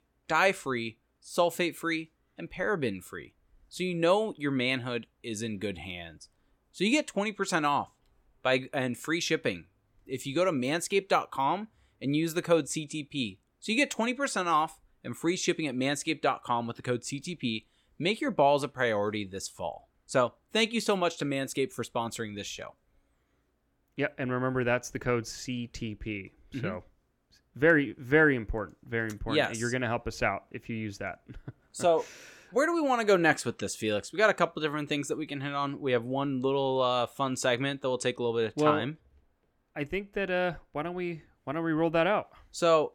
dye free, sulfate free, and paraben free. So you know your manhood is in good hands. So you get 20% off by and free shipping. If you go to manscaped.com and use the code CTP, so you get 20% off and free shipping at manscaped.com with the code ctp make your balls a priority this fall so thank you so much to manscaped for sponsoring this show yep yeah, and remember that's the code ctp so mm-hmm. very very important very important yes. you're going to help us out if you use that so where do we want to go next with this felix we got a couple different things that we can hit on we have one little uh, fun segment that will take a little bit of time well, i think that uh why don't we why don't we roll that out? So,